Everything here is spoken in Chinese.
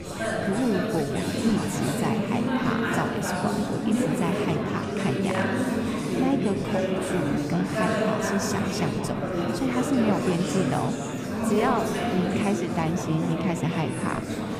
。可是如果我一直在害怕照 S 光，我一直在害怕看牙医，那一个恐惧跟害怕是想象中的，所以它是没有边际的哦。只要你开始担心，你开始害怕